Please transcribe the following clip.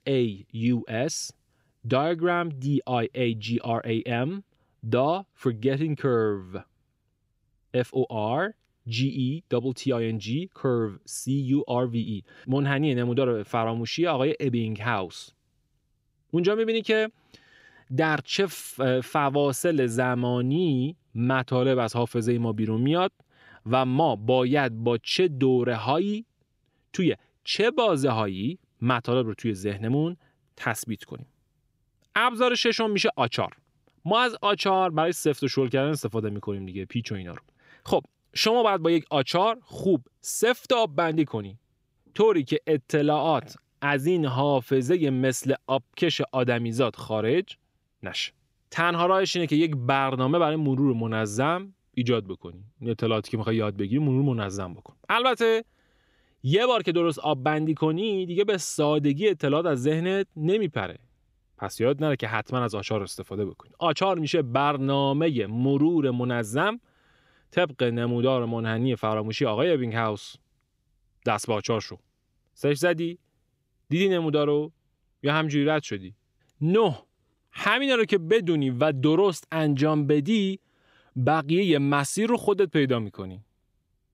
A U S diagram D I A G R A M the forgetting curve F O R G E T T I N G curve C U R V E منحنی نمودار فراموشی آقای Ebbinghaus. اونجا میبینی که در چه فواصل زمانی مطالب از حافظه ای ما بیرون میاد و ما باید با چه دوره هایی توی چه بازه هایی مطالب رو توی ذهنمون تثبیت کنیم ابزار ششم میشه آچار ما از آچار برای سفت و شل کردن استفاده میکنیم دیگه پیچ و اینا رو خب شما باید با یک آچار خوب سفت آب بندی کنی طوری که اطلاعات از این حافظه ای مثل آبکش آدمیزاد خارج نشه تنها راهش اینه که یک برنامه برای مرور منظم ایجاد بکنی این اطلاعاتی که میخوای یاد بگیری مرور منظم بکنی البته یه بار که درست آب بندی کنی دیگه به سادگی اطلاعات از ذهنت نمیپره پس یاد نره که حتما از آچار استفاده بکنی آچار میشه برنامه مرور منظم طبق نمودار منحنی فراموشی آقای ایوینگ هاوس دست با آچار شو سش زدی دیدی نمودارو یا همجوری رد شدی نه no. همین رو که بدونی و درست انجام بدی بقیه یه مسیر رو خودت پیدا میکنی